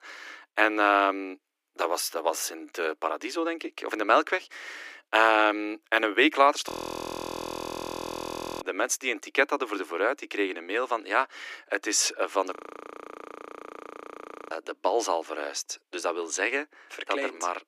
En, um, dat, was, dat was in de Paradiso, denk ik, of in de Melkweg. Um, en een week later stonden uh, de mensen die een ticket hadden voor de vooruit, die kregen een mail van ja, het is van de uh, de balzaal verhuisd. Dus dat wil zeggen Verkleind. dat er maar